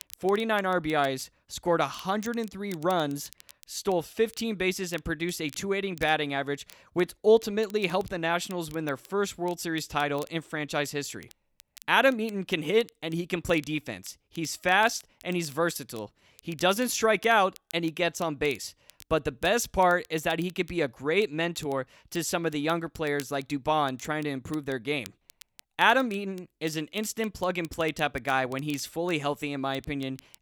49 rbis scored 103 runs stole 15 bases and produced a 2.8 batting average which ultimately helped the nationals win their first world series title in franchise history adam eaton can hit and he can play defense he's fast and he's versatile he doesn't strike out and he gets on base. But the best part is that he could be a great mentor to some of the younger players like Dubon trying to improve their game. Adam Eaton is an instant plug and play type of guy when he's fully healthy, in my opinion,